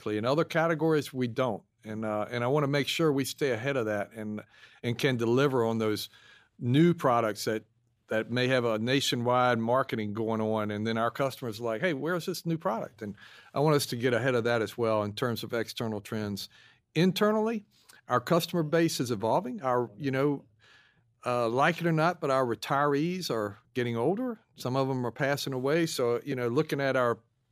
In other categories we don't, and uh, and I want to make sure we stay ahead of that, and and can deliver on those new products that that may have a nationwide marketing going on and then our customers are like hey where's this new product and i want us to get ahead of that as well in terms of external trends internally our customer base is evolving our you know uh, like it or not but our retirees are getting older some of them are passing away so you know looking at our